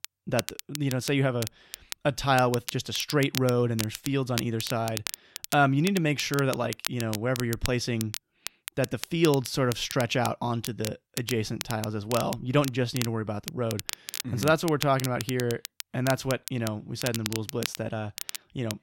that the, you know, say you have a a tile with just a straight road and there's fields on either side. Um, you need to make sure that like you know wherever you're placing, that the fields sort of stretch out onto the adjacent tiles as well. You don't just need to worry about the road. And mm-hmm. so that's what we're talking about here. And that's what you know we said in the rules blitz that uh, you know,